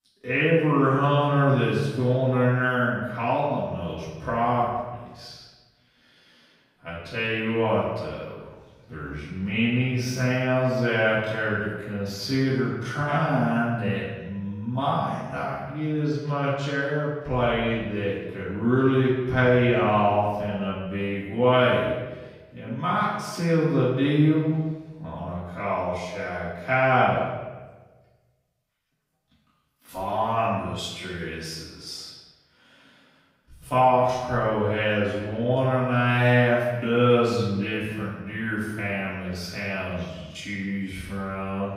Every hunter that's going in there and calling those properties. I tell you what though, there's many sounds out there to consider trying that might not get as much airplay that could really pay off in a big way. It might seal the deal on a call shy coyote. Fond distresses. Fox Pro has one and a half dozen different deer family sounds to choose from,